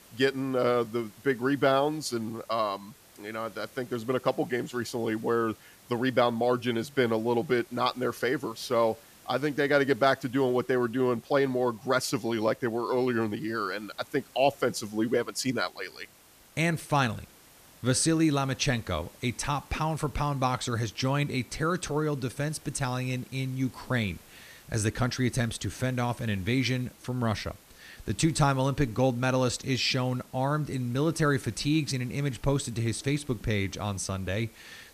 getting uh the big rebounds, and um, you know I think there's been a couple games recently where the rebound margin has been a little bit not in their favor. So I think they got to get back to doing what they were doing, playing more aggressively like they were earlier in the year. And I think offensively we haven't seen that lately. And finally. Vasily Lamachenko, a top pound for pound boxer, has joined a territorial defense battalion in Ukraine as the country attempts to fend off an invasion from Russia. The two time Olympic gold medalist is shown armed in military fatigues in an image posted to his Facebook page on Sunday.